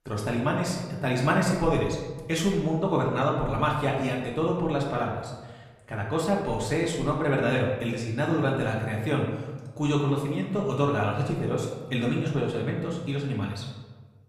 talismanes, talismanes y poderes. Es un mundo gobernado por la magia y, ante todo, por las palabras. Cada cosa posee su nombre verdadero, el designado durante la creación, cuyo conocimiento otorga a los hechiceros el dominio sobre los elementos y los animales.